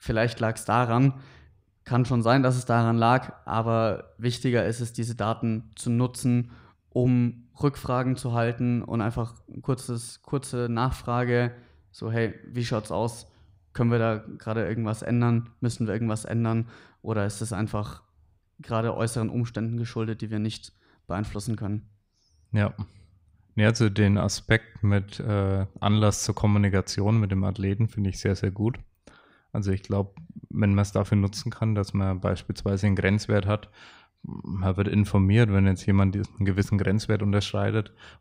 Vielleicht lag es daran. Kann schon sein, dass es daran lag. Aber wichtiger ist es, diese Daten zu nutzen um Rückfragen zu halten und einfach eine kurze Nachfrage, so hey, wie schaut's aus? Können wir da gerade irgendwas ändern? Müssen wir irgendwas ändern? Oder ist es einfach gerade äußeren Umständen geschuldet, die wir nicht beeinflussen können? Ja, ja also den Aspekt mit äh, Anlass zur Kommunikation mit dem Athleten finde ich sehr, sehr gut. Also ich glaube, wenn man es dafür nutzen kann, dass man beispielsweise einen Grenzwert hat, man wird informiert, wenn jetzt jemand einen gewissen Grenzwert unterscheidet